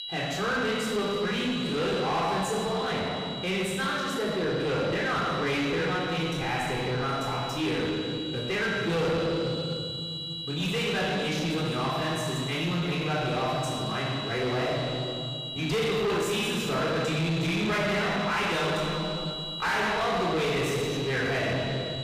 have turned into a pretty good offensive line. And it's not just that they're good. They're not great, they're not fantastic, they're not top tier, but they're good. When you think about the issues on the offense, does anyone think about the offensive line right away? You did before the season started, but do you do you right now? I don't. I love the way this is they're heading.